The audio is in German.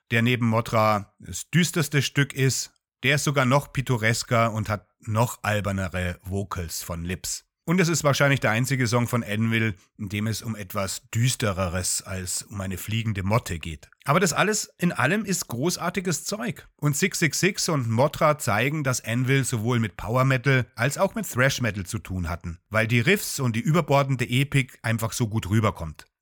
der neben Motra das düsterste Stück ist, der ist sogar noch pittoresker und hat noch albernere Vocals von Lips. Und es ist wahrscheinlich der einzige Song von Anvil, in dem es um etwas Düstereres als um eine fliegende Motte geht. Aber das alles in allem ist großartiges Zeug. Und 666 und Motra zeigen, dass Anvil sowohl mit Power Metal als auch mit Thrash Metal zu tun hatten. Weil die Riffs und die überbordende Epic einfach so gut rüberkommt.